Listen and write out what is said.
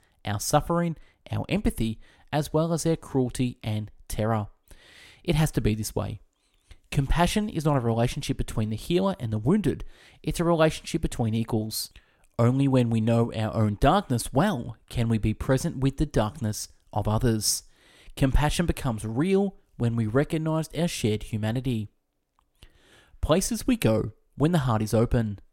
our suffering, our empathy, as well as our cruelty and Terror. It has to be this way. Compassion is not a relationship between the healer and the wounded, it's a relationship between equals. Only when we know our own darkness well can we be present with the darkness of others. Compassion becomes real when we recognize our shared humanity. Places we go when the heart is open.